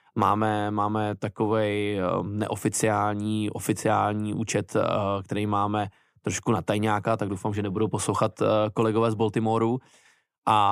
Máme, máme takový neoficiální, oficiální účet, uh, který máme trošku na tajňáka, tak doufám, že nebudou poslouchat uh, kolegové z Baltimoru a